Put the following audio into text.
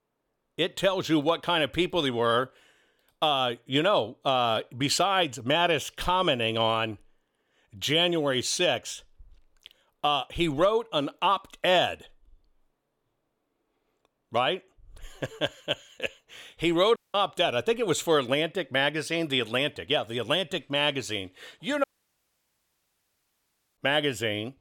it tells you what kind of people they were. Uh, you know, uh, besides Mattis commenting on, January six, uh, he wrote an op-ed. Right? he wrote op-ed. I think it was for Atlantic Magazine. The Atlantic, yeah, the Atlantic Magazine. You know magazine.